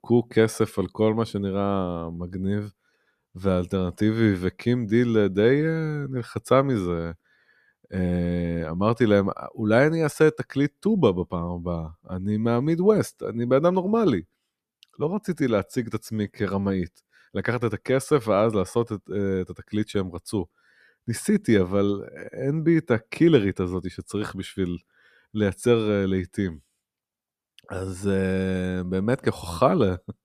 כסף על כל מה שנראה מגניב ואלטרנטיבי, וקים דיל די נלחצה מזה. Uh, אמרתי להם, אולי אני אעשה את תקליט טובה בפעם הבאה, אני מעמיד ווסט, אני בן אדם נורמלי. לא רציתי להציג את עצמי כרמאית, לקחת את הכסף ואז לעשות את, uh, את התקליט שהם רצו. ניסיתי, אבל אין בי את הקילרית הזאת שצריך בשביל לייצר uh, לעיתים. אז uh, באמת כהוכה